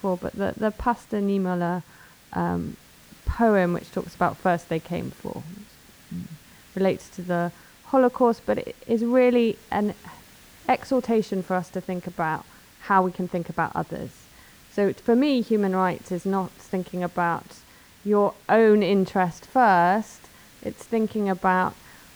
but the, the Pastor Niemöller. Um, poem which talks about First They Came For, which relates to the Holocaust, but it is really an exhortation for us to think about how we can think about others. So, for me, human rights is not thinking about your own interest first, it's thinking about